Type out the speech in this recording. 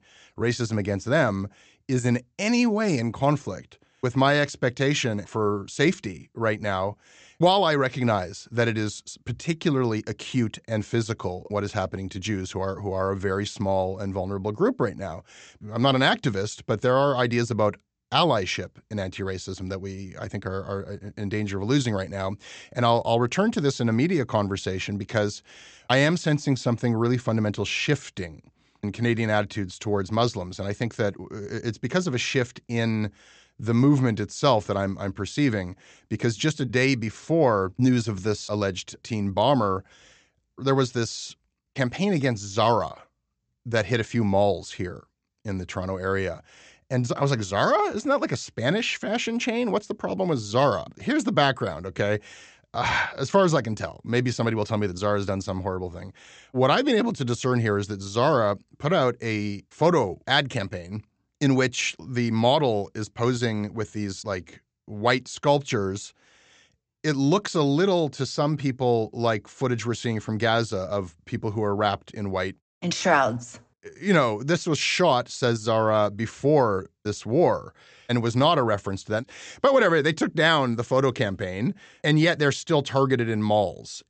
racism against them is in any way in conflict. With my expectation for safety right now, while I recognize that it is particularly acute and physical what is happening to Jews who are who are a very small and vulnerable group right now, I'm not an activist, but there are ideas about allyship in anti racism that we I think are, are in danger of losing right now, and I'll I'll return to this in a media conversation because I am sensing something really fundamental shifting in Canadian attitudes towards Muslims, and I think that it's because of a shift in the movement itself that i'm i'm perceiving because just a day before news of this alleged teen bomber there was this campaign against zara that hit a few malls here in the toronto area and i was like zara isn't that like a spanish fashion chain what's the problem with zara here's the background okay uh, as far as i can tell maybe somebody will tell me that zara's done some horrible thing what i've been able to discern here is that zara put out a photo ad campaign in which the model is posing with these like white sculptures it looks a little to some people like footage we're seeing from Gaza of people who are wrapped in white in shrouds uh, you know this was shot says zara before this war and it was not a reference to that but whatever they took down the photo campaign and yet they're still targeted in malls